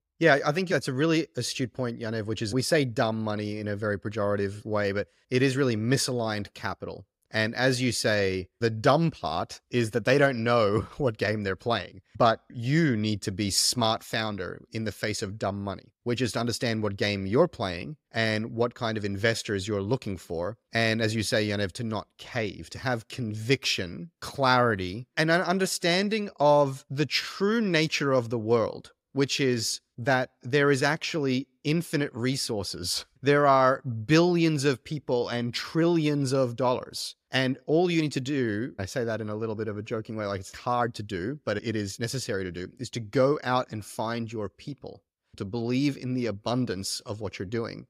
yeah i think that's a really astute point yaniv which is we say dumb money in a very pejorative way but it is really misaligned capital and as you say the dumb part is that they don't know what game they're playing but you need to be smart founder in the face of dumb money which is to understand what game you're playing and what kind of investors you're looking for and as you say you have to not cave to have conviction clarity and an understanding of the true nature of the world which is that there is actually Infinite resources. There are billions of people and trillions of dollars. And all you need to do, I say that in a little bit of a joking way, like it's hard to do, but it is necessary to do, is to go out and find your people, to believe in the abundance of what you're doing.